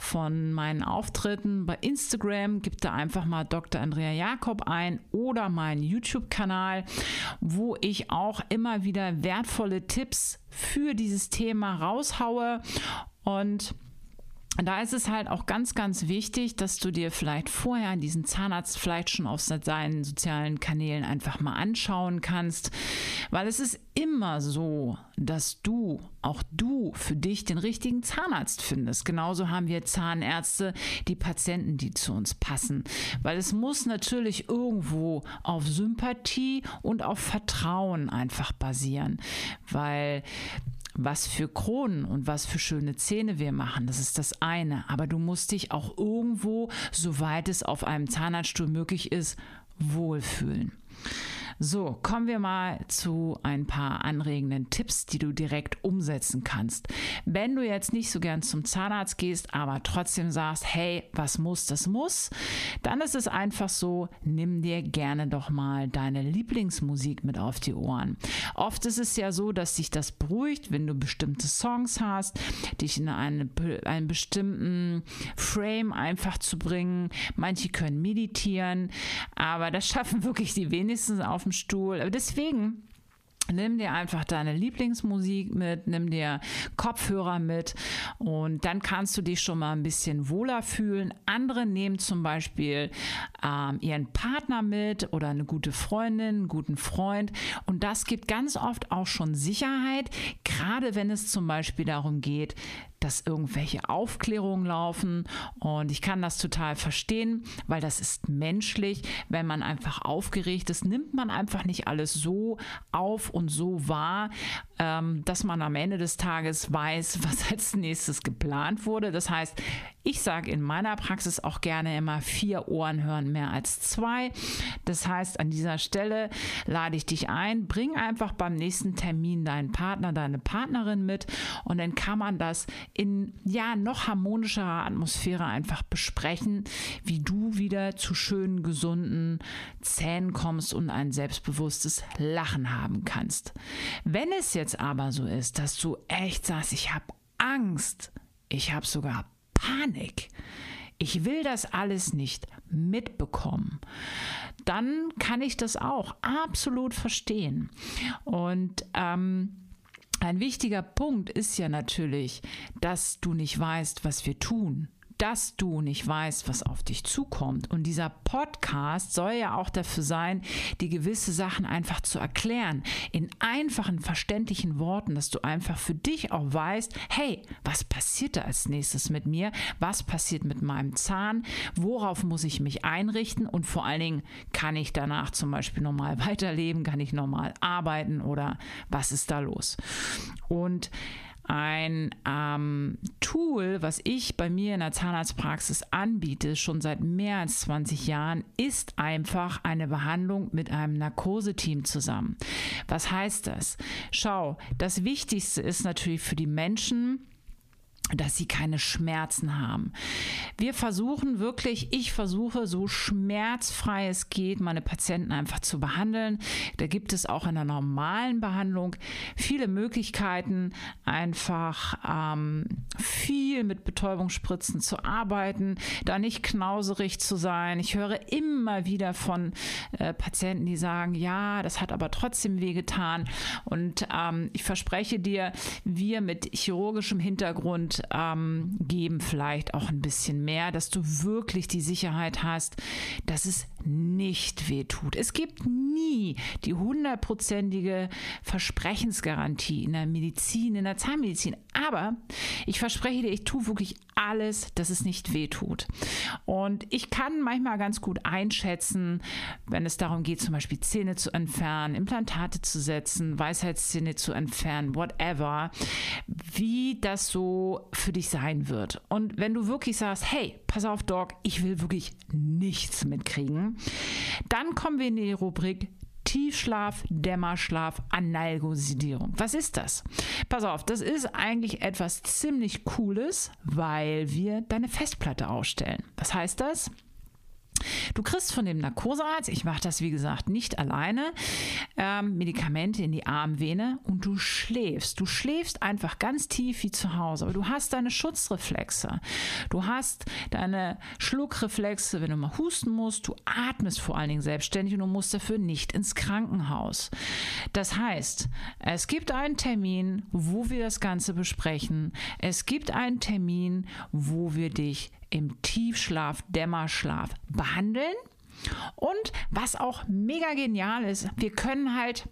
von meinen Auftritten bei Instagram. Gib da einfach mal Dr. Andrea Jakob ein oder meinen YouTube-Kanal, wo ich auch immer wieder wertvolle Tipps für dieses Thema raushaue. Und da ist es halt auch ganz, ganz wichtig, dass du dir vielleicht vorher diesen Zahnarzt vielleicht schon auf seinen sozialen Kanälen einfach mal anschauen kannst, weil es ist immer so, dass du auch du für dich den richtigen Zahnarzt findest. Genauso haben wir Zahnärzte, die Patienten, die zu uns passen. Weil es muss natürlich irgendwo auf Sympathie und auf Vertrauen einfach basieren. Weil was für Kronen und was für schöne Zähne wir machen, das ist das eine. Aber du musst dich auch irgendwo, soweit es auf einem Zahnarztstuhl möglich ist, wohlfühlen. So, kommen wir mal zu ein paar anregenden Tipps, die du direkt umsetzen kannst. Wenn du jetzt nicht so gern zum Zahnarzt gehst, aber trotzdem sagst, hey, was muss das muss, dann ist es einfach so, nimm dir gerne doch mal deine Lieblingsmusik mit auf die Ohren. Oft ist es ja so, dass sich das beruhigt, wenn du bestimmte Songs hast, dich in eine, einen bestimmten Frame einfach zu bringen. Manche können meditieren. Aber das schaffen wirklich die wenigsten auf dem Stuhl. Aber deswegen nimm dir einfach deine Lieblingsmusik mit, nimm dir Kopfhörer mit und dann kannst du dich schon mal ein bisschen wohler fühlen. Andere nehmen zum Beispiel ähm, ihren Partner mit oder eine gute Freundin, einen guten Freund. Und das gibt ganz oft auch schon Sicherheit, gerade wenn es zum Beispiel darum geht, dass irgendwelche Aufklärungen laufen. Und ich kann das total verstehen, weil das ist menschlich. Wenn man einfach aufgeregt ist, nimmt man einfach nicht alles so auf und so wahr, dass man am Ende des Tages weiß, was als nächstes geplant wurde. Das heißt. Ich sage in meiner Praxis auch gerne immer vier Ohren hören mehr als zwei. Das heißt, an dieser Stelle lade ich dich ein, bring einfach beim nächsten Termin deinen Partner, deine Partnerin mit und dann kann man das in ja, noch harmonischerer Atmosphäre einfach besprechen, wie du wieder zu schönen, gesunden Zähnen kommst und ein selbstbewusstes Lachen haben kannst. Wenn es jetzt aber so ist, dass du echt sagst, ich habe Angst, ich habe sogar Panik. Ich will das alles nicht mitbekommen. Dann kann ich das auch absolut verstehen. Und ähm, ein wichtiger Punkt ist ja natürlich, dass du nicht weißt, was wir tun. Dass du nicht weißt, was auf dich zukommt. Und dieser Podcast soll ja auch dafür sein, die gewisse Sachen einfach zu erklären. In einfachen, verständlichen Worten, dass du einfach für dich auch weißt: hey, was passiert da als nächstes mit mir? Was passiert mit meinem Zahn? Worauf muss ich mich einrichten? Und vor allen Dingen, kann ich danach zum Beispiel normal weiterleben? Kann ich normal arbeiten? Oder was ist da los? Und. Ein ähm, Tool, was ich bei mir in der Zahnarztpraxis anbiete, schon seit mehr als 20 Jahren, ist einfach eine Behandlung mit einem Narkoseteam zusammen. Was heißt das? Schau, das Wichtigste ist natürlich für die Menschen, dass sie keine Schmerzen haben. Wir versuchen wirklich, ich versuche, so schmerzfrei es geht, meine Patienten einfach zu behandeln. Da gibt es auch in der normalen Behandlung viele Möglichkeiten, Einfach ähm, viel mit Betäubungsspritzen zu arbeiten, da nicht knauserig zu sein. Ich höre immer wieder von äh, Patienten, die sagen, ja, das hat aber trotzdem weh getan. Und ähm, ich verspreche dir, wir mit chirurgischem Hintergrund ähm, geben vielleicht auch ein bisschen mehr, dass du wirklich die Sicherheit hast, dass es nicht weh tut. Es gibt nie die hundertprozentige Versprechensgarantie in der Medizin, in der Zahnmedizin, aber ich verspreche dir, ich tue wirklich alles, dass es nicht weh tut. Und ich kann manchmal ganz gut einschätzen, wenn es darum geht, zum Beispiel Zähne zu entfernen, Implantate zu setzen, Weisheitszähne zu entfernen, whatever, wie das so für dich sein wird. Und wenn du wirklich sagst, hey, pass auf, Doc, ich will wirklich Nichts mitkriegen. Dann kommen wir in die Rubrik Tiefschlaf, Dämmerschlaf, Analgosidierung. Was ist das? Pass auf, das ist eigentlich etwas ziemlich Cooles, weil wir deine Festplatte ausstellen. Was heißt das? Du kriegst von dem Narkosearzt. Ich mache das wie gesagt nicht alleine. Ähm, Medikamente in die Armvene und du schläfst. Du schläfst einfach ganz tief wie zu Hause. Aber du hast deine Schutzreflexe. Du hast deine Schluckreflexe, wenn du mal husten musst. Du atmest vor allen Dingen selbstständig und du musst dafür nicht ins Krankenhaus. Das heißt, es gibt einen Termin, wo wir das Ganze besprechen. Es gibt einen Termin, wo wir dich im Tiefschlaf, Dämmerschlaf behandeln und was auch mega genial ist, wir können halt